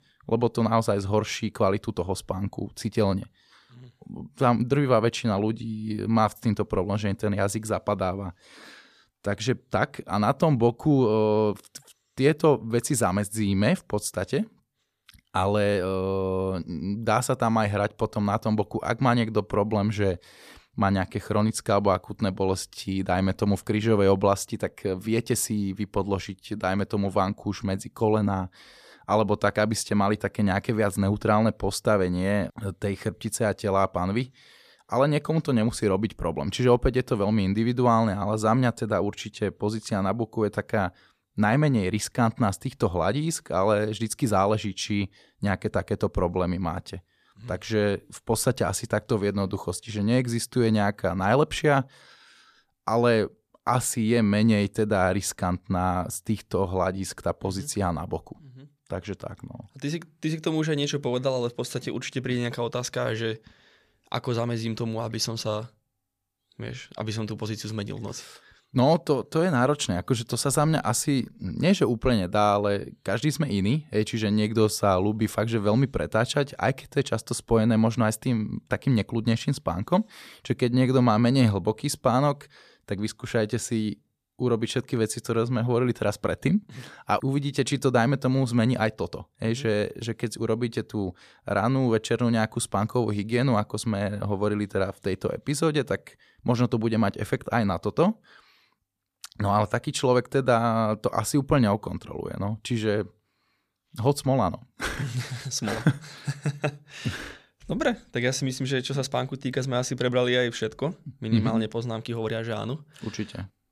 lebo to naozaj zhorší kvalitu toho spánku citeľne. Tam drvivá väčšina ľudí má s týmto problém, že ten jazyk zapadáva. Takže tak a na tom boku tieto veci zamedzíme v podstate, ale e, dá sa tam aj hrať potom na tom boku. Ak má niekto problém, že má nejaké chronické alebo akutné bolesti, dajme tomu v krížovej oblasti, tak viete si vypodložiť, dajme tomu vánku už medzi kolena, alebo tak, aby ste mali také nejaké viac neutrálne postavenie tej chrbtice a tela a panvy. Ale niekomu to nemusí robiť problém. Čiže opäť je to veľmi individuálne, ale za mňa teda určite pozícia na boku je taká najmenej riskantná z týchto hľadísk, ale vždycky záleží, či nejaké takéto problémy máte. Hm. Takže v podstate asi takto v jednoduchosti, že neexistuje nejaká najlepšia, ale asi je menej teda riskantná z týchto hľadisk tá pozícia hm. na boku. Hm. Takže tak no. A ty si k tomu už aj niečo povedal, ale v podstate určite príde nejaká otázka, že ako zamezím tomu, aby som sa, vieš, aby som tú pozíciu zmenil noc. No, to, to, je náročné. Akože to sa za mňa asi, nie že úplne dá, ale každý sme iný. čiže niekto sa ľúbi fakt, že veľmi pretáčať, aj keď to je často spojené možno aj s tým takým nekludnejším spánkom. Čiže keď niekto má menej hlboký spánok, tak vyskúšajte si urobiť všetky veci, ktoré sme hovorili teraz predtým a uvidíte, či to dajme tomu zmení aj toto. Je, že, že, keď urobíte tú ranu večernú nejakú spánkovú hygienu, ako sme hovorili teda v tejto epizóde, tak možno to bude mať efekt aj na toto. No ale taký človek teda to asi úplne okontroluje, no. Čiže, hod smola, no. smola. Dobre, tak ja si myslím, že čo sa spánku týka, sme asi prebrali aj všetko. Minimálne poznámky hovoria, že áno. Určite.